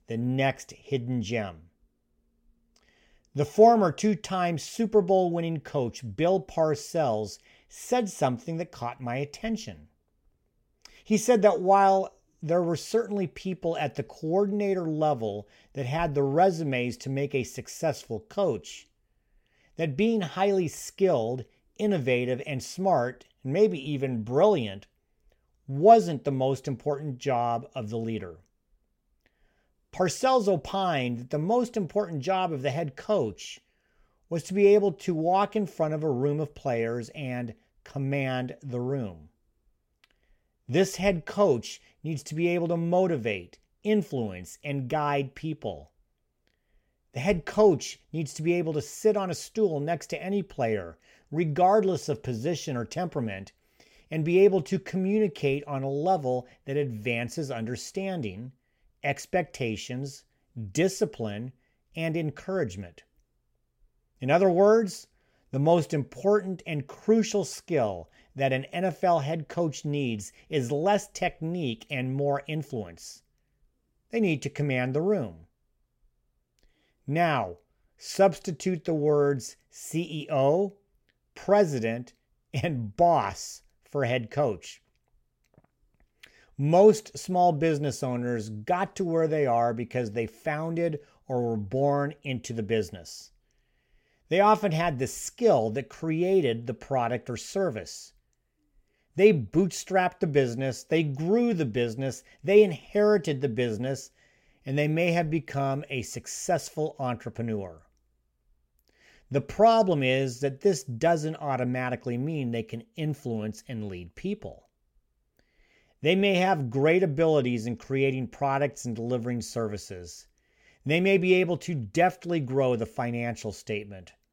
the next hidden gem. The former two time Super Bowl winning coach, Bill Parcells, said something that caught my attention. He said that while there were certainly people at the coordinator level that had the resumes to make a successful coach. That being highly skilled, innovative, and smart, and maybe even brilliant, wasn't the most important job of the leader. Parcells opined that the most important job of the head coach was to be able to walk in front of a room of players and command the room. This head coach needs to be able to motivate, influence, and guide people. The head coach needs to be able to sit on a stool next to any player, regardless of position or temperament, and be able to communicate on a level that advances understanding, expectations, discipline, and encouragement. In other words, the most important and crucial skill that an NFL head coach needs is less technique and more influence. They need to command the room. Now, substitute the words CEO, President, and Boss for head coach. Most small business owners got to where they are because they founded or were born into the business. They often had the skill that created the product or service. They bootstrapped the business, they grew the business, they inherited the business, and they may have become a successful entrepreneur. The problem is that this doesn't automatically mean they can influence and lead people. They may have great abilities in creating products and delivering services. They may be able to deftly grow the financial statement.